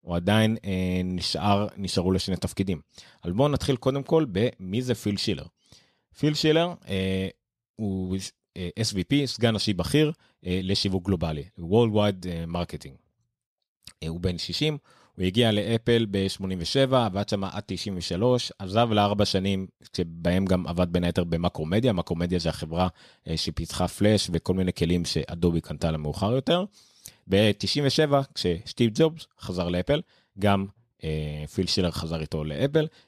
הוא עדיין אה, נשאר נשארו לשני תפקידים. אז בואו נתחיל קודם כל במי זה פיל שילר. פיל שילר הוא svp סגן ראשי בכיר אה, לשיווק גלובלי וול וויד מרקטינג הוא בן 60. הוא הגיע לאפל ב-87, עבד שם עד 93, עזב לארבע שנים שבהם גם עבד בין היתר במקרומדיה, מקרומדיה זה החברה שפיתחה פלאש וכל מיני כלים שאדובי קנתה למאוחר יותר. ב-97 כששטיב ג'ובס חזר לאפל, גם אה, פיל שילר חזר איתו לאפל,